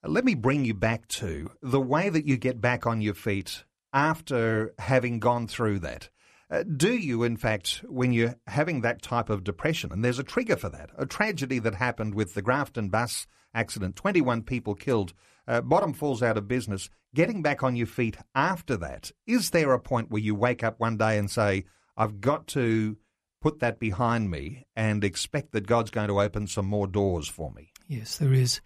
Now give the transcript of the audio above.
Let me bring you back to the way that you get back on your feet after having gone through that. Uh, do you, in fact, when you're having that type of depression and there's a trigger for that, a tragedy that happened with the grafton bus, accident 21 people killed, uh, bottom falls out of business, getting back on your feet after that, is there a point where you wake up one day and say, i've got to put that behind me and expect that god's going to open some more doors for me? yes, there is.